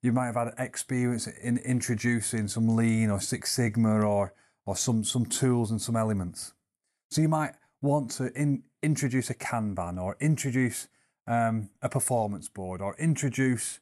you might have had experience in introducing some lean or Six Sigma or, or some some tools and some elements. So you might want to in, introduce a Kanban or introduce um, a performance board or introduce